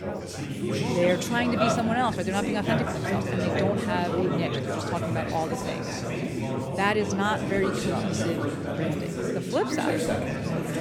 they're trying to be someone else right they're not being authentic themselves and they don't have a niche they're just talking about all the things that is not very cohesive branding the flip side